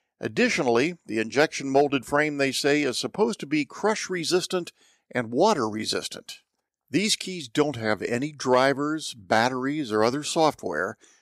Additionally, the injection molded frame, they say, is supposed to be crush resistant and water resistant. These keys don't have any drivers, batteries, or other software,